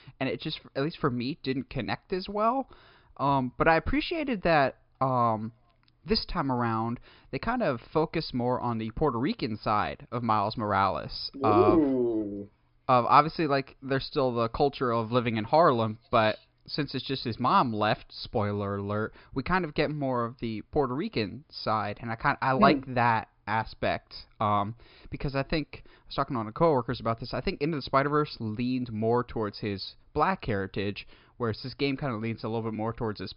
And it just, at least for me, didn't connect as well. Um, but I appreciated that, um, this time around, they kind of focus more on the Puerto Rican side of Miles Morales. Of, of obviously, like there's still the culture of living in Harlem, but since it's just his mom left, spoiler alert, we kind of get more of the Puerto Rican side, and I kind of, I like that aspect um, because I think I was talking on the coworkers about this. I think Into the Spider Verse leaned more towards his black heritage whereas this game kind of leans a little bit more towards his